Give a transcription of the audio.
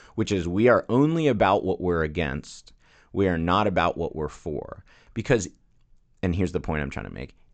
which is we are only about what we're against. We are not about what we're for. Because, and here's the point I'm trying to make